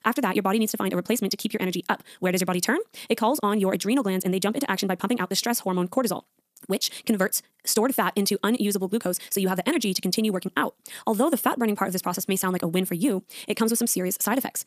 After that, your body needs to find a replacement to keep your energy up. Where does your body turn? It calls on your adrenal glands and they jump into action by pumping out the stress hormone cortisol, which converts stored fat into unusable glucose so you have the energy to continue working out. Although the fat burning part of this process may sound like a win for you, it comes with some serious side effects.